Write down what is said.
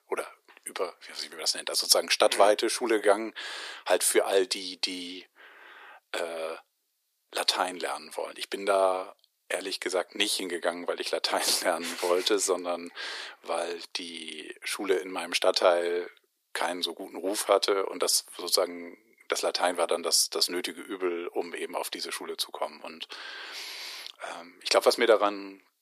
oder über, wie, weiß ich, wie man das nennt, also sozusagen stadtweite mhm. Schule gegangen. Halt für all die, die, äh, Latein lernen wollen. Ich bin da ehrlich gesagt nicht hingegangen, weil ich Latein lernen wollte, sondern weil die Schule in meinem Stadtteil keinen so guten Ruf hatte und das sozusagen, das Latein war dann das, das nötige Übel, um eben auf diese Schule zu kommen. Und ähm, ich glaube, was mir daran